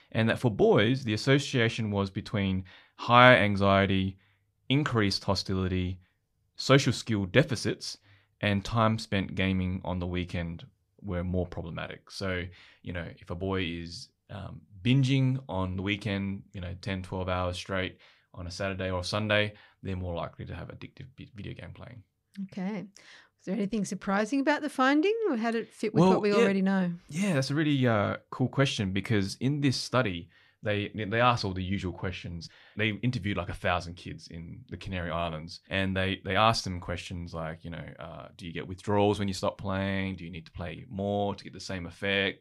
And that for boys, the association was between higher anxiety, increased hostility, social skill deficits, and time spent gaming on the weekend were more problematic. So, you know, if a boy is. Um, binging on the weekend, you know, 10, 12 hours straight on a Saturday or a Sunday, they're more likely to have addictive bi- video game playing. Okay. was there anything surprising about the finding or how did it fit with well, what we yeah, already know? Yeah, that's a really uh, cool question because in this study, they they asked all the usual questions. They interviewed like a thousand kids in the Canary Islands and they, they asked them questions like, you know, uh, do you get withdrawals when you stop playing? Do you need to play more to get the same effect?